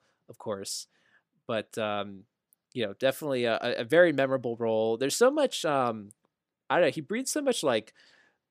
of course, but um, you know definitely a, a very memorable role. There's so much um I don't know he breeds so much like